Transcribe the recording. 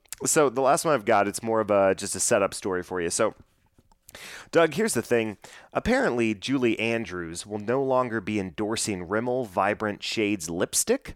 so the last one I've got, it's more of a just a setup story for you. So, Doug, here's the thing. Apparently, Julie Andrews will no longer be endorsing Rimmel Vibrant Shades Lipstick